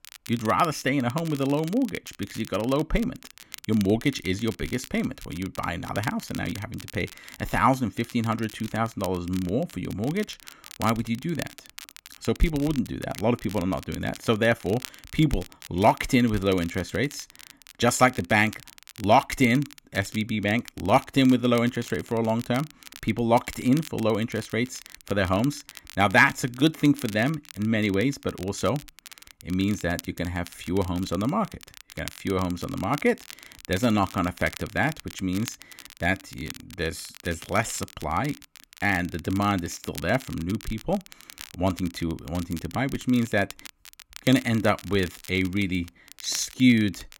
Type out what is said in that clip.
You'd rather stay in a home with a low mortgage because you've got a low payment. Your mortgage is your biggest payment. When well, you buy another house and now you're having to pay a thousand, fifteen hundred, two thousand dollars more for your mortgage. Why would you do that? So people wouldn't do that. A lot of people are not doing that. So therefore, people locked in with low interest rates, just like the bank locked in, SVB bank locked in with the low interest rate for a long term, people locked in for low interest rates for their homes. Now that's a good thing for them in many ways, but also it means that you can have fewer homes on the market. Got fewer homes on the market. There's a knock-on effect of that, which means that you, there's there's less supply, and the demand is still there from new people wanting to wanting to buy. Which means that you're going to end up with a really skewed